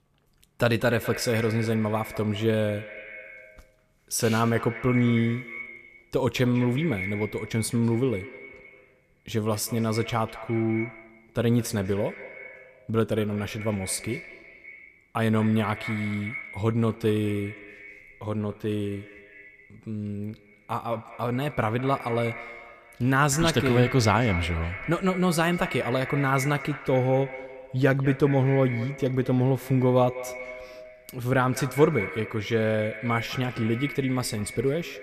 tady ta reflexe je hrozně zajímavá v tom, že se nám jako plní to, o čem mluvíme, nebo to, o čem jsme mluvili. Že vlastně na začátku tady nic nebylo, byly tady jenom naše dva mozky a jenom nějaký hodnoty, hodnoty a, a, a ne pravidla, ale Takové jako zájem, že jo? No, no, no, zájem taky, ale jako náznaky toho, jak by to mohlo jít, jak by to mohlo fungovat v rámci tvorby. Jakože máš nějaký lidi, kterými se inspiruješ,